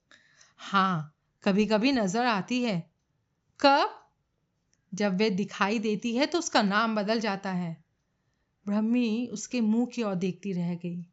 हाँ कभी कभी नज़र आती है कब जब वे दिखाई देती है तो उसका नाम बदल जाता है ब्रह्मी उसके मुंह की ओर देखती रह गई